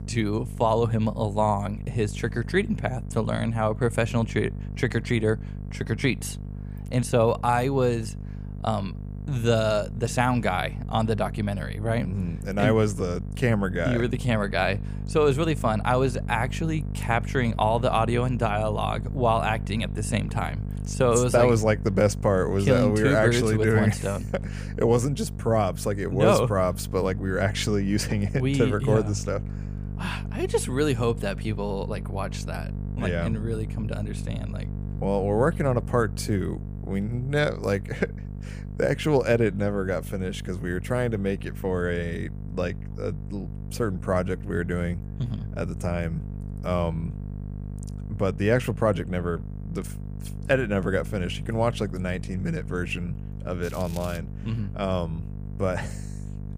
to follow him along his trick or treating path to learn how a professional treat- trick or treater trick or treats. And so I was, um, the The sound guy on the documentary, right? Mm-hmm. And, and I was the camera guy. You were the camera guy, so it was really fun. I was actually capturing all the audio and dialogue while acting at the same time. So it was that like was like the best part. Was that we were actually doing? it wasn't just props; like it was no. props, but like we were actually using it we, to record yeah. the stuff. I just really hope that people like watch that, Like yeah. and really come to understand, like. Well, we're working on a part two. We know, ne- like. the actual edit never got finished because we were trying to make it for a like a certain project we were doing mm-hmm. at the time um. but the actual project never the f- edit never got finished you can watch like the 19 minute version of it online mm-hmm. um. but